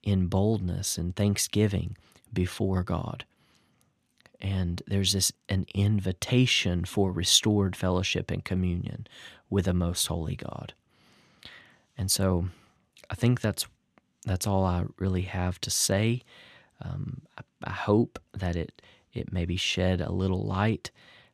in boldness and thanksgiving before god and there's this an invitation for restored fellowship and communion with a most holy god and so i think that's that's all i really have to say um, I, I hope that it it maybe shed a little light